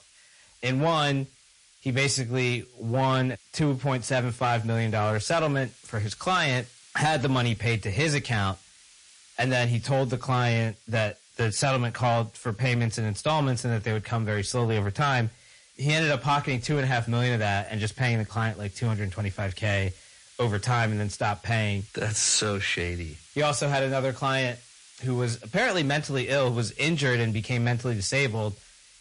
In one, he basically won $2.75 million settlement for his client, had the money paid to his account, and then he told the client that. The settlement called for payments and installments, and that they would come very slowly over time. He ended up pocketing two and a half million of that and just paying the client like 225K over time and then stopped paying. That's so shady. He also had another client who was apparently mentally ill, was injured, and became mentally disabled.